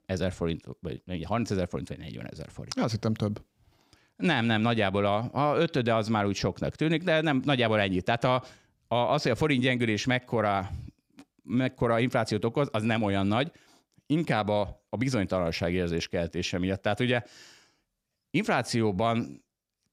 ezer forint, vagy 30 ezer forint, vagy 40 ezer forint. Azt több. Nem, nem, nagyjából a, a, ötöde az már úgy soknak tűnik, de nem nagyjából ennyi. Tehát a, a az, hogy a forint gyengülés mekkora, mekkora inflációt okoz, az nem olyan nagy. Inkább a bizonytalanságérzés keltése miatt. Tehát ugye, inflációban